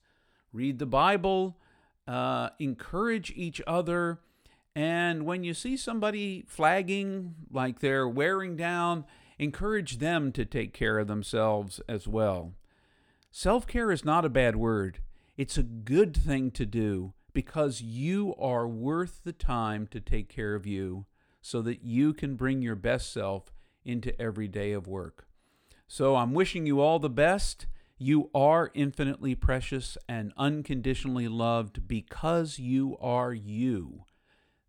Read the Bible. Uh, encourage each other, and when you see somebody flagging like they're wearing down, encourage them to take care of themselves as well. Self care is not a bad word, it's a good thing to do because you are worth the time to take care of you so that you can bring your best self into every day of work. So, I'm wishing you all the best. You are infinitely precious and unconditionally loved because you are you,